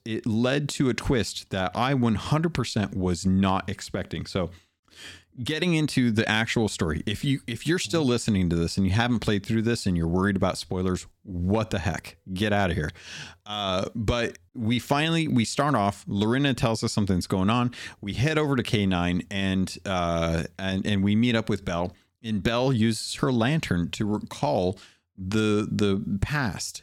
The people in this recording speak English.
it led to a twist that I one hundred percent was not expecting. So, getting into the actual story if you if you're still listening to this and you haven't played through this and you're worried about spoilers what the heck get out of here uh, but we finally we start off lorena tells us something's going on we head over to k9 and uh, and and we meet up with belle and belle uses her lantern to recall the the past